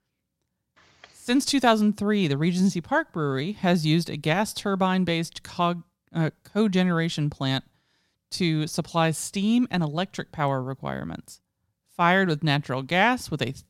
Since 2003, the Regency Park Brewery has used a gas turbine based cog, uh, cogeneration plant to supply steam and electric power requirements. Fired with natural gas with a